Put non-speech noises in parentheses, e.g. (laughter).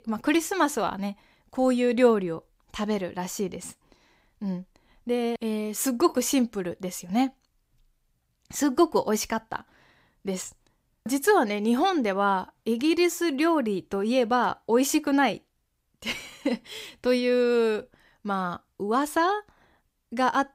まあ、クリスマスはねこういう料理を食べるらしいです。うん、で、えー、すっごくシンプルですよね。すっごく美味しかったです。実はね日本ではイギリス料理といえば美味しくないって (laughs) というまあ噂があ